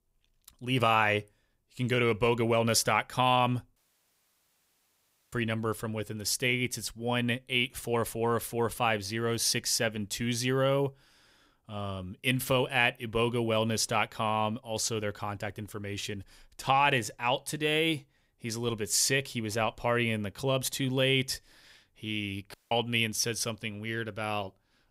Levi, you can go to bogawellness.com. toll-free number from within the states. It's 1-844-450-6720. Um, info at ibogawellness.com, also their contact information. Todd is out today. He's a little bit sick. He was out partying in the clubs too late. He called me and said something weird about